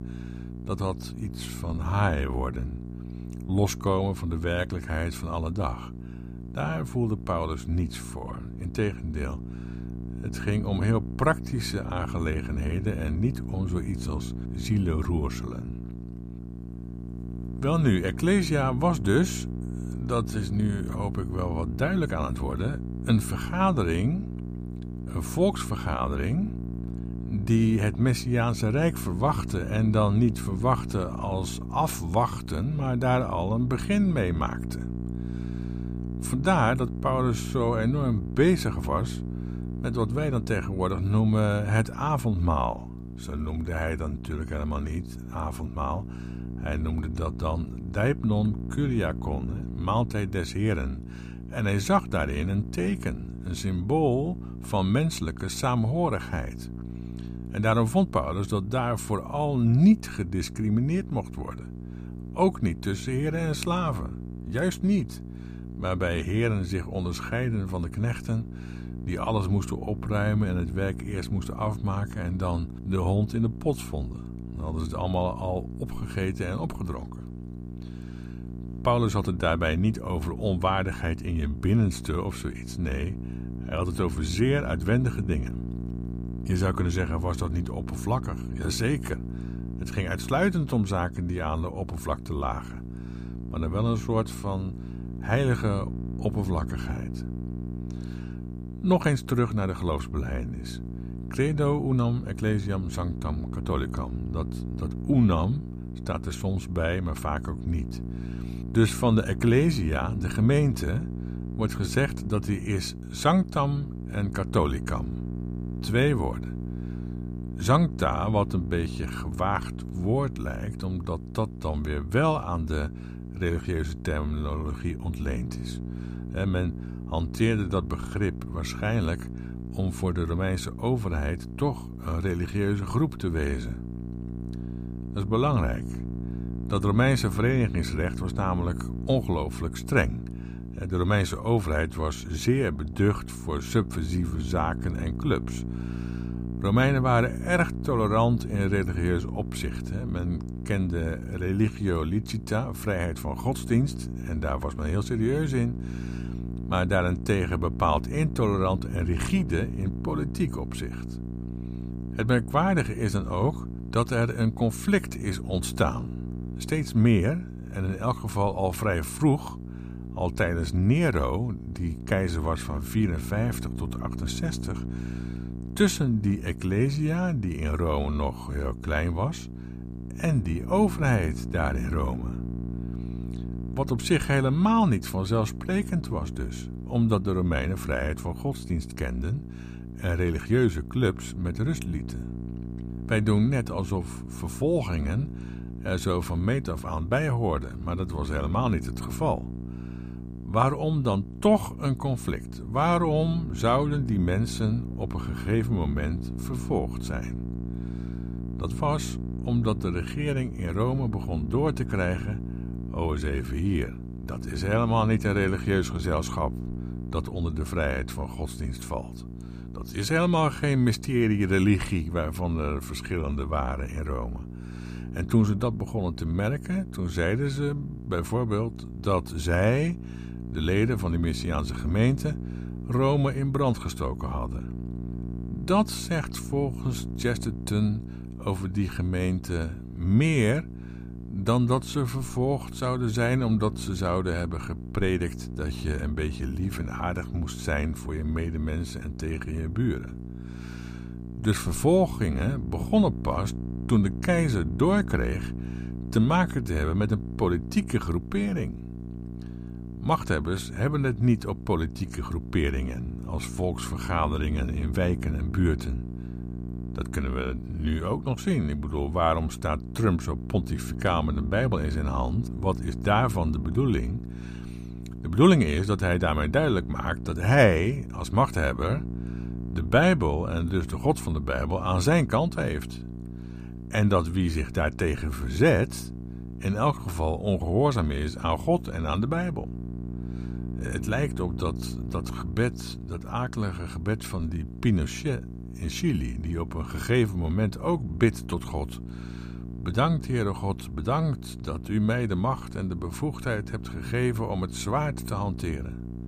Dat had iets van haai worden. Loskomen van de werkelijkheid van alle dag. Daar voelde Paulus niets voor. Integendeel, het ging om heel praktische aangelegenheden. en niet om zoiets als zielenroerselen. Wel nu, Ecclesia was dus. dat is nu hoop ik wel wat duidelijk aan het worden. een vergadering, een volksvergadering. Die het Messiaanse Rijk verwachten en dan niet verwachten als afwachten, maar daar al een begin mee maakte. Vandaar dat Paulus zo enorm bezig was met wat wij dan tegenwoordig noemen het avondmaal. Zo noemde hij dan natuurlijk helemaal niet avondmaal. Hij noemde dat dan Dijpnon Kyriakon, maaltijd des heren. En hij zag daarin een teken, een symbool van menselijke saamhorigheid. En daarom vond Paulus dat daar vooral niet gediscrimineerd mocht worden, ook niet tussen heren en slaven, juist niet, waarbij heren zich onderscheiden van de knechten, die alles moesten opruimen en het werk eerst moesten afmaken en dan de hond in de pot vonden, dan hadden ze het allemaal al opgegeten en opgedronken. Paulus had het daarbij niet over onwaardigheid in je binnenste of zoiets, nee, hij had het over zeer uitwendige dingen. Je zou kunnen zeggen, was dat niet oppervlakkig? Jazeker, het ging uitsluitend om zaken die aan de oppervlakte lagen. Maar er wel een soort van heilige oppervlakkigheid. Nog eens terug naar de geloofsbeleidenis. Credo unam ecclesiam sanctam catholicam. Dat, dat unam staat er soms bij, maar vaak ook niet. Dus van de ecclesia, de gemeente, wordt gezegd dat die is sanctam en catholicam. Twee woorden. Zangta, wat een beetje gewaagd woord lijkt, omdat dat dan weer wel aan de religieuze terminologie ontleend is. En men hanteerde dat begrip waarschijnlijk om voor de Romeinse overheid toch een religieuze groep te wezen. Dat is belangrijk. Dat Romeinse verenigingsrecht was namelijk ongelooflijk streng. De Romeinse overheid was zeer beducht voor subversieve zaken en clubs. Romeinen waren erg tolerant in religieus opzicht. Men kende religio licita, vrijheid van godsdienst, en daar was men heel serieus in. Maar daarentegen bepaald intolerant en rigide in politiek opzicht. Het merkwaardige is dan ook dat er een conflict is ontstaan. Steeds meer, en in elk geval al vrij vroeg. Al tijdens Nero, die keizer was van 54 tot 68, tussen die ecclesia, die in Rome nog heel klein was, en die overheid daar in Rome. Wat op zich helemaal niet vanzelfsprekend was, dus, omdat de Romeinen vrijheid van godsdienst kenden en religieuze clubs met rust lieten. Wij doen net alsof vervolgingen er zo van meet af aan bijhoorden, maar dat was helemaal niet het geval. Waarom dan toch een conflict? Waarom zouden die mensen op een gegeven moment vervolgd zijn? Dat was omdat de regering in Rome begon door te krijgen: O, eens even hier, dat is helemaal niet een religieus gezelschap dat onder de vrijheid van godsdienst valt. Dat is helemaal geen mysterie-religie waarvan er verschillende waren in Rome. En toen ze dat begonnen te merken, toen zeiden ze bijvoorbeeld dat zij, de leden van de Messiaanse gemeente Rome in brand gestoken hadden. Dat zegt volgens Chesterton over die gemeente meer dan dat ze vervolgd zouden zijn omdat ze zouden hebben gepredikt dat je een beetje lief en aardig moest zijn voor je medemensen en tegen je buren. Dus vervolgingen begonnen pas toen de keizer doorkreeg te maken te hebben met een politieke groepering. Machthebbers hebben het niet op politieke groeperingen, als volksvergaderingen in wijken en buurten. Dat kunnen we nu ook nog zien. Ik bedoel, waarom staat Trump zo pontificaal met een Bijbel in zijn hand? Wat is daarvan de bedoeling? De bedoeling is dat hij daarmee duidelijk maakt dat hij, als machthebber, de Bijbel en dus de God van de Bijbel aan zijn kant heeft. En dat wie zich daartegen verzet, in elk geval ongehoorzaam is aan God en aan de Bijbel. Het lijkt op dat, dat gebed, dat akelige gebed van die Pinochet in Chili, die op een gegeven moment ook bidt tot God. Bedankt, heere God, bedankt dat u mij de macht en de bevoegdheid hebt gegeven om het zwaard te hanteren.